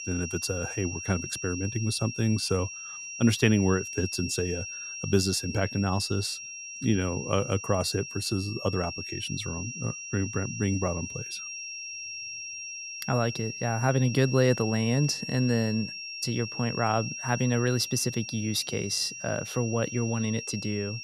than if it's a hey, we're kind of experimenting with something. So, understanding where it fits and say a, a business impact analysis, you know, across it versus other applications are being brought on place. I like it. Yeah, having a good lay of the land, and then to your point, Rob, having a really specific use case uh, for what you're wanting it to do,